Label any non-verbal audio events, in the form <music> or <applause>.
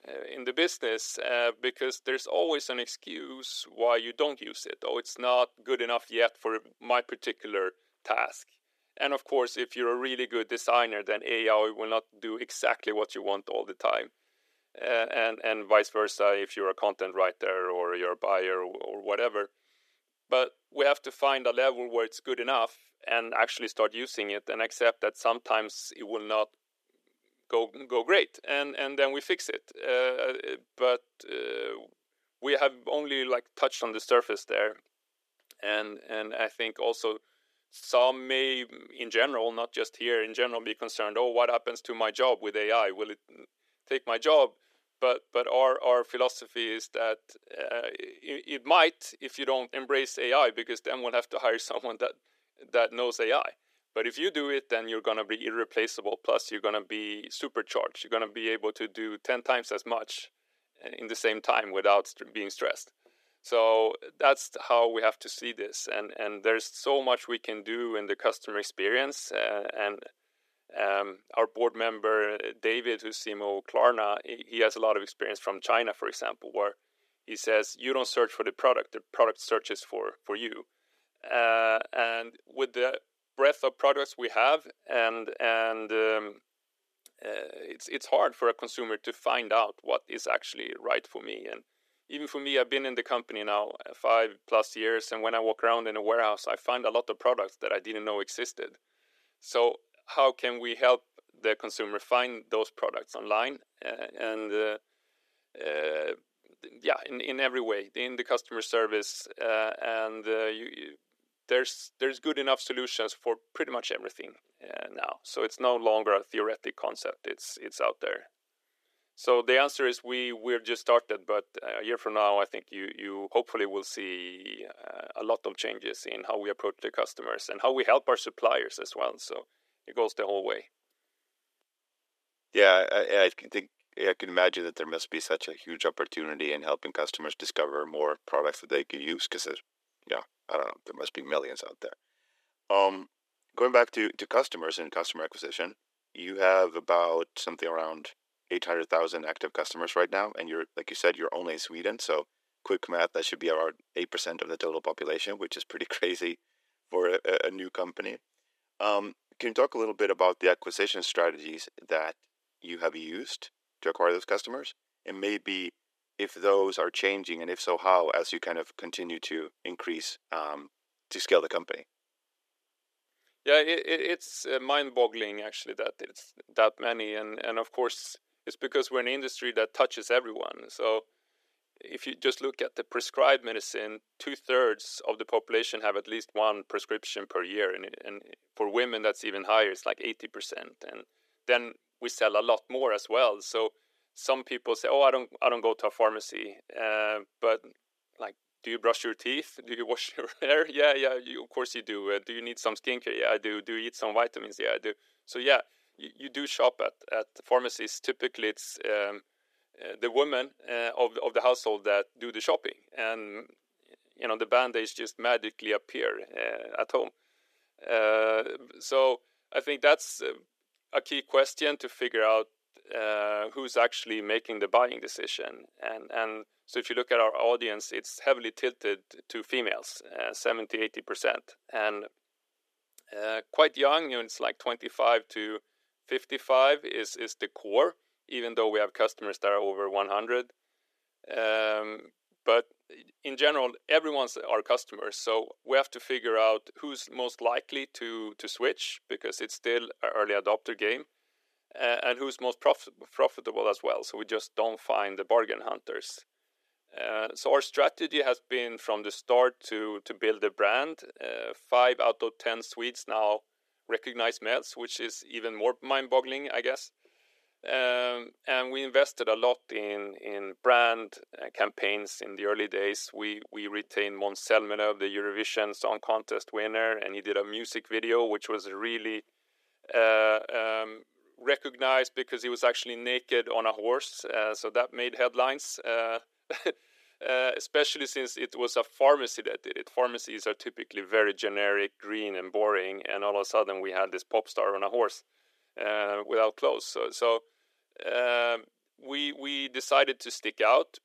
um, in the business uh, because there's always an excuse why you don't use it. Oh, it's not good enough yet for my particular task. And of course, if you're a really good designer, then AI will not do exactly what you want all the time. Uh, and, and vice versa, if you're a content writer or you're a buyer or, or whatever. But we have to find a level where it's good enough and actually start using it and accept that sometimes it will not. Go go great, and and then we fix it. Uh, but uh, we have only like touched on the surface there, and and I think also some may, in general, not just here, in general, be concerned. Oh, what happens to my job with AI? Will it take my job? But but our our philosophy is that uh, it, it might if you don't embrace AI, because then we'll have to hire someone that that knows AI. But if you do it, then you're gonna be irreplaceable. Plus, you're gonna be supercharged. You're gonna be able to do ten times as much in the same time without being stressed. So that's how we have to see this. And and there's so much we can do in the customer experience. Uh, and um, our board member David Usimo Klarna, he has a lot of experience from China, for example, where he says you don't search for the product; the product searches for for you. Uh, and with the breadth of products we have and and um, uh, it's it's hard for a consumer to find out what is actually right for me and even for me i've been in the company now five plus years and when i walk around in a warehouse i find a lot of products that i didn't know existed so how can we help the consumer find those products online uh, and uh, uh, yeah in, in every way in the customer service uh, and uh, you, you there's there's good enough solutions for pretty much everything uh, now so it's no longer a theoretic concept it's it's out there so the answer is we we've just started but uh, a year from now i think you you hopefully will see uh, a lot of changes in how we approach the customers and how we help our suppliers as well so it goes the whole way yeah i, I can think i can imagine that there must be such a huge opportunity in helping customers discover more products that they can use cuz yeah I don't know. There must be millions out there. Um, going back to to customers and customer acquisition, you have about something around eight hundred thousand active customers right now, and you're like you said, you're only in Sweden. So quick math, that should be around eight percent of the total population, which is pretty crazy for a, a new company. Um, can you talk a little bit about the acquisition strategies that you have used to acquire those customers, and maybe? if those are changing and if so how as you kind of continue to increase um, to scale the company yeah it, it's mind-boggling actually that it's that many and, and of course it's because we're an industry that touches everyone so if you just look at the prescribed medicine two-thirds of the population have at least one prescription per year and, and for women that's even higher it's like 80% and then we sell a lot more as well so some people say, Oh, I don't I don't go to a pharmacy. Uh, but, like, do you brush your teeth? Do you wash your hair? <laughs> yeah, yeah, you, of course you do. Uh, do you need some skincare? Yeah, I do. Do you eat some vitamins? Yeah, I do. So, yeah, you, you do shop at, at pharmacies. Typically, it's um, uh, the women uh, of, of the household that do the shopping. And, you know, the band-aids just magically appear uh, at home. Uh, so, I think that's a key question to figure out. Uh, who's actually making the buying decision? And, and so, if you look at our audience, it's heavily tilted to females, uh, 70, 80%. And uh, quite young, it's like 25 to 55 is, is the core, even though we have customers that are over 100. Um, but in general, everyone's our customers. So, we have to figure out who's most likely to, to switch because it's still an early adopter game. Uh, and who's most profi- profitable as well. So we just don't find the bargain hunters. Uh, so our strategy has been from the start to to build a brand. Uh, five out of 10 suites now recognize Mels, which is even more mind-boggling, I guess. Um, and we invested a lot in, in brand uh, campaigns in the early days. We we retained Monselman the Eurovision Song Contest winner, and he did a music video, which was really... Uh, um, Recognized because he was actually naked on a horse, uh, so that made headlines. Uh, <laughs> uh, especially since it was a pharmacy that did it. Pharmacies are typically very generic, green, and boring, and all of a sudden we had this pop star on a horse uh, without clothes. So, so um, we we decided to stick out